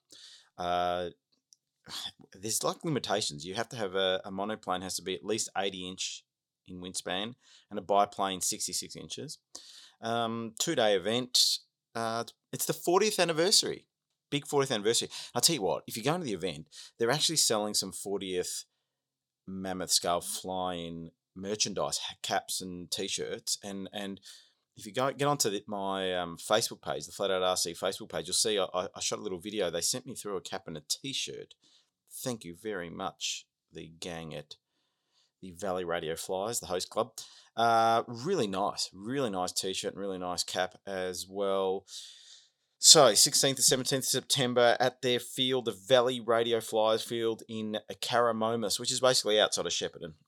Uh, there's like limitations. You have to have a, a monoplane has to be at least eighty inch in wingspan, and a biplane sixty six inches. Um, two day event. Uh, it's the fortieth anniversary. Big fortieth anniversary. I'll tell you what. If you go to the event, they're actually selling some fortieth mammoth scale flying merchandise, caps and t-shirts. and and if you go get onto the, my um, facebook page, the flat out rc facebook page, you'll see I, I shot a little video. they sent me through a cap and a t-shirt. thank you very much. the gang at the valley radio flies, the host club. Uh, really nice. really nice t-shirt and really nice cap as well. so 16th to 17th of september at their field, the valley radio flies field in acara which is basically outside of Shepparton